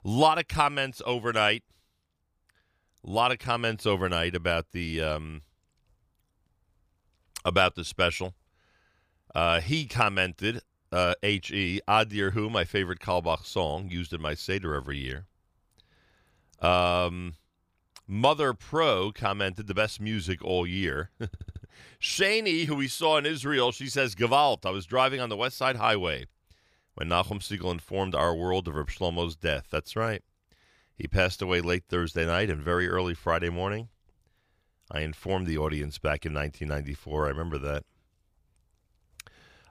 A lot of comments overnight. A lot of comments overnight about the um, about the special. Uh, he commented, H uh, E, Adir who my favorite Kalbach song, used in my Seder every year. Um, Mother Pro commented, the best music all year. Shaney, who we saw in Israel, she says, Gewalt, I was driving on the West Side Highway. When Nachum Siegel informed our world of Reb death—that's right—he passed away late Thursday night and very early Friday morning. I informed the audience back in 1994. I remember that.